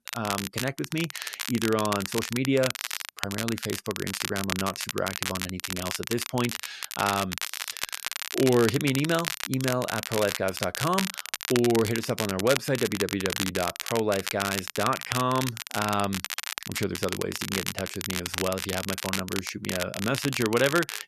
um, connect with me either on social media, primarily Facebook or Instagram. I'm not super active on anything else at this point. Um, or hit me an email, email at prolifeguys.com, or hit us up on our website, www.prolifeguys.com. Um, I'm sure there's other ways that you can get in touch with me as well. If you have my phone number, shoot me a, a message or whatever.